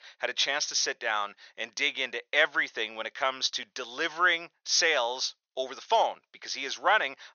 had a chance to sit down and dig into everything when it comes to delivering sales. Over the phone, because he is running